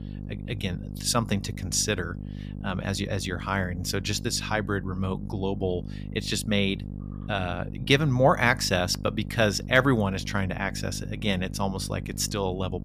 again, something to consider, um, as you, as you're hiring. So just this hybrid remote global, it's just made, uh, given more access, but because everyone is trying to access it again, it's almost like it's still a level